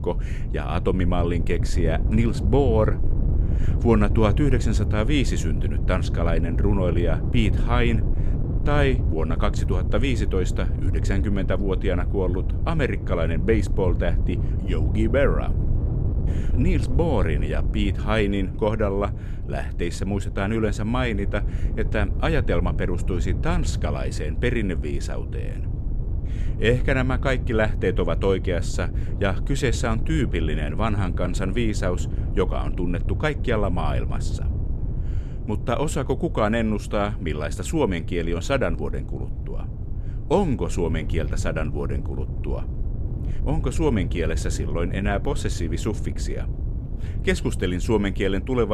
ja atomimallin keksijä Nils Bohr, vuonna 1905 syntynyt tanskalainen runoilija Piet Hein tai vuonna 2015 90-vuotiaana kuollut amerikkalainen baseball-tähti Yogi Berra. Niels Bohrin ja Pete Hainin kohdalla lähteissä muistetaan yleensä mainita, että ajatelma perustuisi tanskalaiseen perinneviisauteen. Ehkä nämä kaikki lähteet ovat oikeassa, ja kyseessä on tyypillinen vanhan kansan viisaus, joka on tunnettu kaikkialla maailmassa. Mutta osaako kukaan ennustaa, millaista suomen kieli on sadan vuoden kuluttua? Onko suomen kieltä sadan vuoden kuluttua? Onko suomen kielessä silloin enää possessiivisuffiksia? Keskustelin suomen kielen